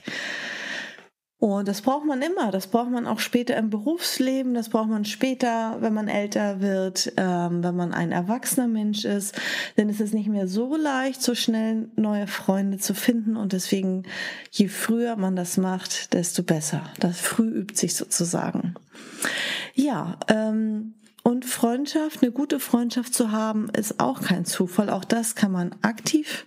Und das braucht man immer. Das braucht man auch später im Berufsleben. Das braucht man später, wenn man älter wird, ähm, wenn man ein erwachsener Mensch ist. Denn es ist nicht mehr so leicht, so schnell neue Freunde zu finden. Und deswegen, je früher man das macht, desto besser. Das früh übt sich sozusagen. Ja. Ähm, und Freundschaft, eine gute Freundschaft zu haben, ist auch kein Zufall. Auch das kann man aktiv,